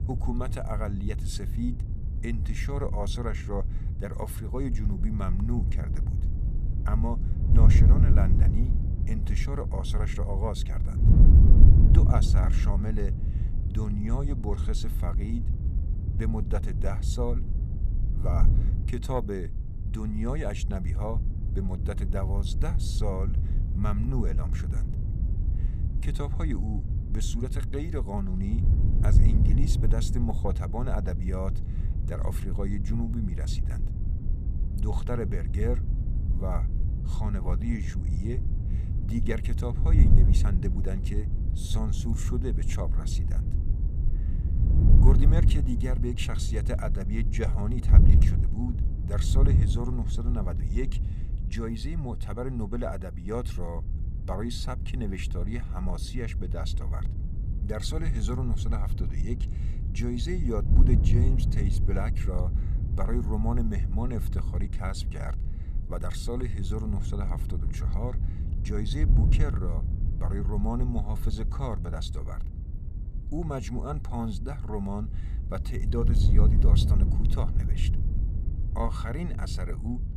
حکومت اقلیت سفید انتشار آثارش را در آفریقای جنوبی ممنوع کرده بود. اما ناشران لندنی انتشار آثارش را آغاز کردند. دو اثر شامل دنیای برخص فقید به مدت ده سال و کتاب دنیای اجنبی به مدت دوازده سال ممنوع اعلام شدند. کتاب‌های او به صورت غیر قانونی از انگلیس به دست مخاطبان ادبیات در آفریقای جنوبی می رسیدند. دختر برگر و خانواده جوئیه دیگر کتاب های نویسنده بودند که سانسور شده به چاپ رسیدند. گردیمر که دیگر به یک شخصیت ادبی جهانی تبدیل شده بود در سال 1991 جایزه معتبر نوبل ادبیات را برای سبک نوشتاری هماسیش به دست آورد. در سال 1971 جایزه یادبود جیمز تیس بلک را برای رمان مهمان افتخاری کسب کرد و در سال 1974 جایزه بوکر را برای رمان محافظ کار به دست آورد. او مجموعا 15 رمان و تعداد زیادی داستان کوتاه نوشت. آخرین اثر او